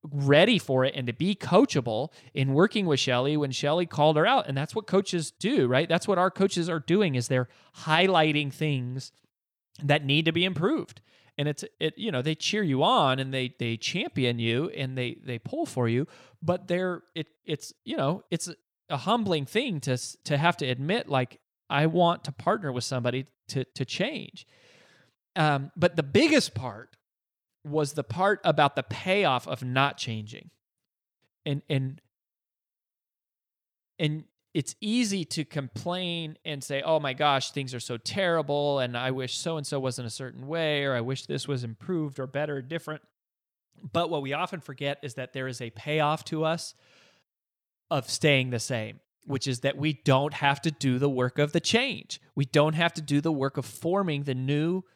Ready for it and to be coachable in working with Shelly when Shelly called her out and that's what coaches do right that's what our coaches are doing is they're highlighting things that need to be improved and it's it you know they cheer you on and they they champion you and they they pull for you but they're it it's you know it's a humbling thing to to have to admit like I want to partner with somebody to to change um, but the biggest part was the part about the payoff of not changing. And and and it's easy to complain and say, oh my gosh, things are so terrible and I wish so and so wasn't a certain way, or I wish this was improved or better or different. But what we often forget is that there is a payoff to us of staying the same, which is that we don't have to do the work of the change. We don't have to do the work of forming the new